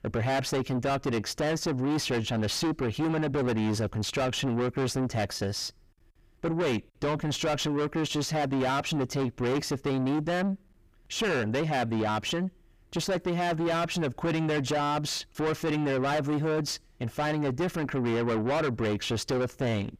Or perhaps they conducted extensive research on the superhuman abilities of construction workers in Texas. But wait, don't construction workers just have the option to take breaks if they need them? Sure, they have the option, just like they have the option of quitting their jobs, forfeiting their livelihoods, and finding a different career where water breaks are still a thing.